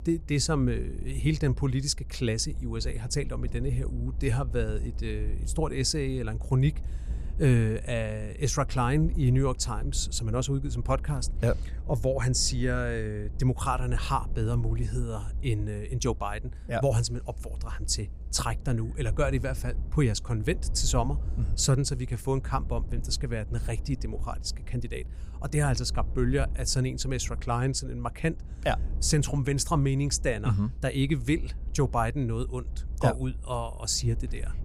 Det, det, som øh, hele den politiske klasse i USA har talt om i denne her uge, det har været et, øh, et stort essay eller en kronik øh, af Ezra Klein i New York Times, som han også har udgivet som podcast, ja. og hvor han siger, øh, demokraterne har bedre muligheder end, øh, end Joe Biden, ja. hvor han simpelthen opfordrer ham til træk dig nu, eller gør det i hvert fald på jeres konvent til sommer, mm-hmm. sådan så vi kan få en kamp om, hvem der skal være den rigtige demokratiske kandidat. Og det har altså skabt bølger af sådan en som Ezra Klein, sådan en markant ja. centrum-venstre-meningsdanner, mm-hmm. der ikke vil Joe Biden noget ondt ja. gå ud og, og siger det der.